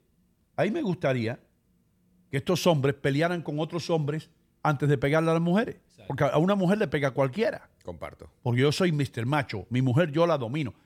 ahí me gustaría que estos hombres pelearan con otros hombres antes de pegarle a las mujeres. Exacto. Porque a una mujer le pega a cualquiera. Comparto. Porque yo soy Mr. Macho. Mi mujer yo la domino.